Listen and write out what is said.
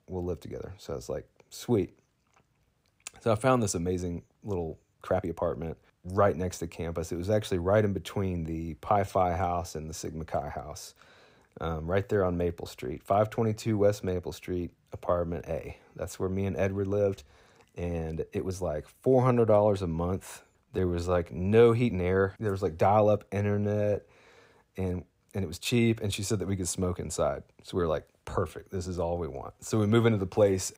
we'll live together so it's like sweet so i found this amazing little crappy apartment right next to campus it was actually right in between the pi phi house and the sigma chi house um, right there on maple street 522 west maple street apartment a that's where me and edward lived and it was like four hundred dollars a month there was like no heat and air there was like dial-up internet and and it was cheap and she said that we could smoke inside so we were like perfect this is all we want so we move into the place